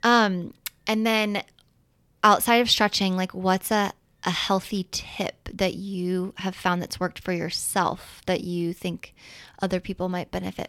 um, and then outside of stretching like what's a, a healthy tip that you have found that's worked for yourself that you think other people might